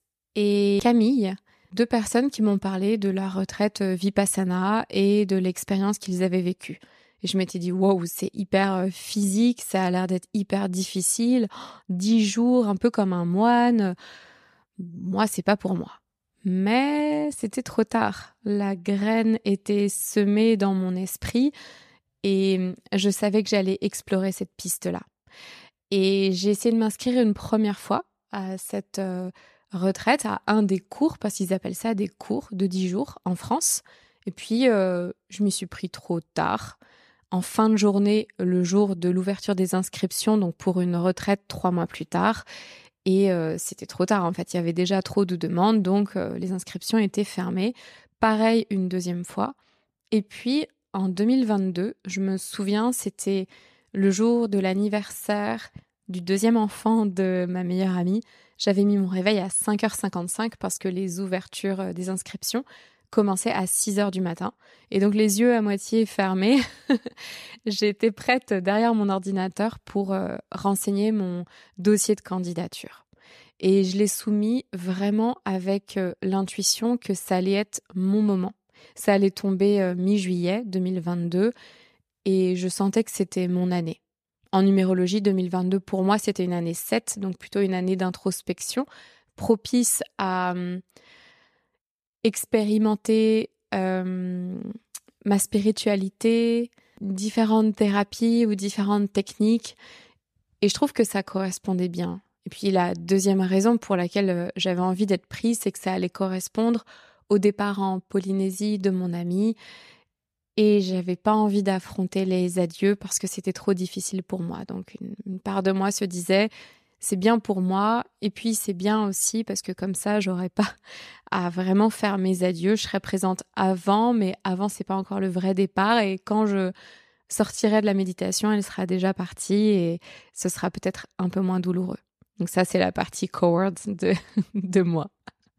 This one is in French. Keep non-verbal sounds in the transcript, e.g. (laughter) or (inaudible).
et Camille, deux personnes qui m'ont parlé de la retraite vipassana et de l'expérience qu'ils avaient vécue. Et je m'étais dit waouh, c'est hyper physique, ça a l'air d'être hyper difficile, dix jours, un peu comme un moine. Moi, c'est pas pour moi. Mais c'était trop tard. La graine était semée dans mon esprit et je savais que j'allais explorer cette piste-là. Et j'ai essayé de m'inscrire une première fois à cette euh, retraite, à un des cours, parce qu'ils appellent ça des cours de dix jours en France. Et puis, euh, je m'y suis pris trop tard. En fin de journée, le jour de l'ouverture des inscriptions, donc pour une retraite trois mois plus tard, et euh, c'était trop tard en fait, il y avait déjà trop de demandes, donc euh, les inscriptions étaient fermées. Pareil une deuxième fois. Et puis en 2022, je me souviens, c'était le jour de l'anniversaire du deuxième enfant de ma meilleure amie. J'avais mis mon réveil à 5h55 parce que les ouvertures des inscriptions... Commencé à 6 heures du matin. Et donc, les yeux à moitié fermés, (laughs) j'étais prête derrière mon ordinateur pour euh, renseigner mon dossier de candidature. Et je l'ai soumis vraiment avec euh, l'intuition que ça allait être mon moment. Ça allait tomber euh, mi-juillet 2022. Et je sentais que c'était mon année. En numérologie, 2022, pour moi, c'était une année 7, donc plutôt une année d'introspection propice à. Euh, Expérimenter euh, ma spiritualité, différentes thérapies ou différentes techniques. Et je trouve que ça correspondait bien. Et puis, la deuxième raison pour laquelle j'avais envie d'être prise, c'est que ça allait correspondre au départ en Polynésie de mon ami. Et j'avais pas envie d'affronter les adieux parce que c'était trop difficile pour moi. Donc, une part de moi se disait. C'est bien pour moi, et puis c'est bien aussi parce que comme ça j'aurais pas à vraiment faire mes adieux. Je serai présente avant, mais avant c'est pas encore le vrai départ. Et quand je sortirai de la méditation, elle sera déjà partie et ce sera peut-être un peu moins douloureux. Donc ça c'est la partie coward de, de moi.